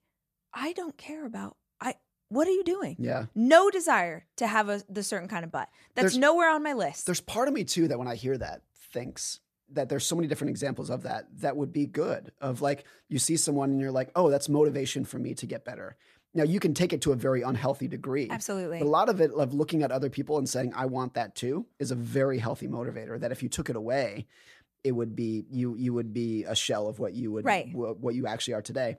i don't care about i what are you doing yeah no desire to have a the certain kind of butt that's there's, nowhere on my list there's part of me too that when i hear that thinks that there's so many different examples of that that would be good. Of like you see someone and you're like, oh, that's motivation for me to get better. Now you can take it to a very unhealthy degree. Absolutely. A lot of it of looking at other people and saying, I want that too is a very healthy motivator. That if you took it away, it would be you, you would be a shell of what you would right. w- what you actually are today.